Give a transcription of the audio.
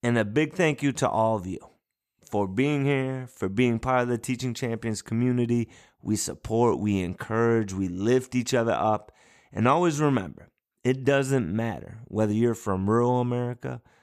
And a big thank you to all of you for being here, for being part of the Teaching Champions community. We support, we encourage, we lift each other up. And always remember it doesn't matter whether you're from rural America